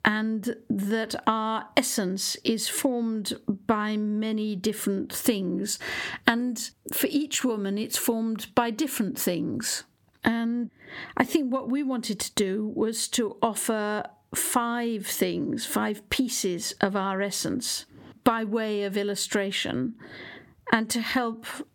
And that our essence is formed by many different things. And for each woman, it's formed by different things. And I think what we wanted to do was to offer five things, five pieces of our essence by way of illustration, and to help